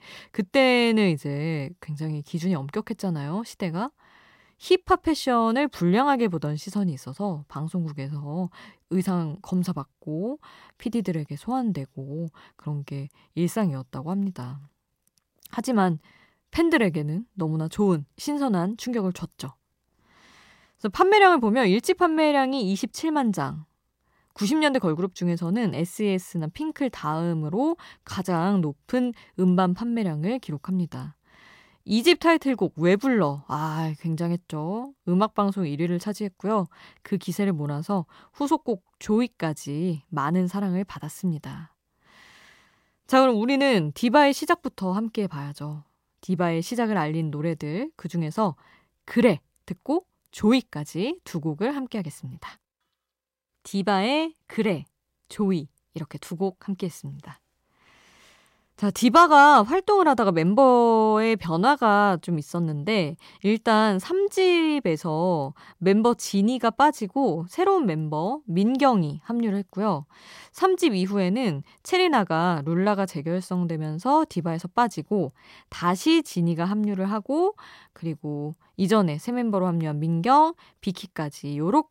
그때는 이제 굉장히 기준이 엄격했잖아요, 시대가. 힙합 패션을 불량하게 보던 시선이 있어서 방송국에서 의상 검사 받고, 피디들에게 소환되고, 그런 게 일상이었다고 합니다. 하지만, 팬들에게는 너무나 좋은 신선한 충격을 줬죠. 그래서 판매량을 보면 일집 판매량이 27만 장. 90년대 걸그룹 중에서는 S.E.S나 핑클 다음으로 가장 높은 음반 판매량을 기록합니다. 이집 타이틀곡 왜 불러? 아 굉장했죠. 음악방송 1위를 차지했고요그 기세를 몰아서 후속곡 조이까지 많은 사랑을 받았습니다. 자 그럼 우리는 디바의 시작부터 함께 봐야죠. 디바의 시작을 알린 노래들, 그 중에서 그래 듣고 조이까지 두 곡을 함께 하겠습니다. 디바의 그래, 조이 이렇게 두곡 함께 했습니다. 자, 디바가 활동을 하다가 멤버의 변화가 좀 있었는데, 일단 3집에서 멤버 진이가 빠지고, 새로운 멤버 민경이 합류를 했고요. 3집 이후에는 체리나가, 룰라가 재결성되면서 디바에서 빠지고, 다시 진이가 합류를 하고, 그리고 이전에 새 멤버로 합류한 민경, 비키까지,